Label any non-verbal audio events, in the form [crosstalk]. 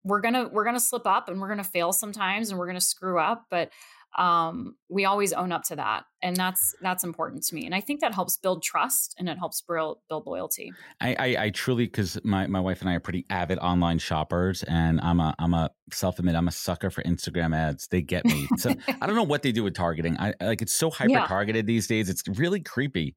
we're gonna we're gonna slip up, and we're gonna fail sometimes, and we're gonna screw up, but. Um, we always own up to that, and that's that's important to me. And I think that helps build trust, and it helps build, build loyalty. I I, I truly because my, my wife and I are pretty avid online shoppers, and I'm a I'm a self admit I'm a sucker for Instagram ads. They get me. So [laughs] I don't know what they do with targeting. I, like it's so hyper targeted yeah. these days. It's really creepy,